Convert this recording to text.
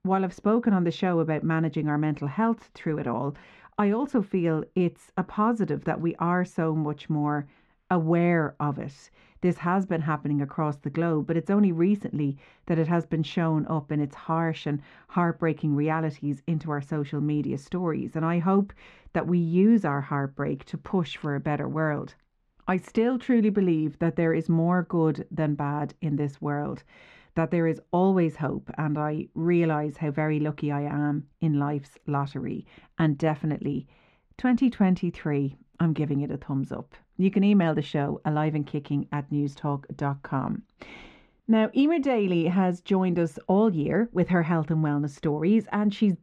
while I've spoken on the show about managing our mental health through it all, I also feel it's a positive that we are so much more aware of it. This has been happening across the globe, but it's only recently that it has been shown up in its harsh and heartbreaking realities into our social media stories. And I hope that we use our heartbreak to push for a better world. I still truly believe that there is more good than bad in this world, that there is always hope, and I realize how very lucky I am in life's lottery. And definitely, 2023, I'm giving it a thumbs up. You can email the show, aliveandkicking at Now, Emer Daly has joined us all year with her health and wellness stories, and she's